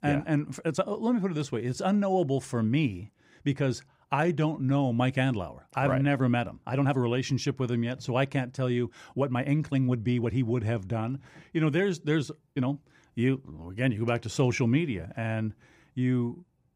and yeah. and it's, uh, let me put it this way: it's unknowable for me because I don't know Mike Andlauer. I've right. never met him. I don't have a relationship with him yet, so I can't tell you what my inkling would be, what he would have done. You know, there's there's you know you again you go back to social media, and you